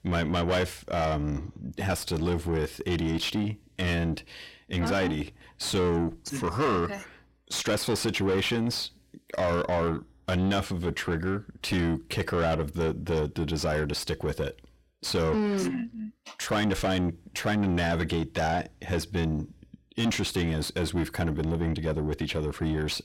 my my wife um has to live with ADHD and anxiety uh-huh. so for her okay. stressful situations are are enough of a trigger to kick her out of the the the desire to stick with it so mm. trying to find trying to navigate that has been interesting as as we've kind of been living together with each other for years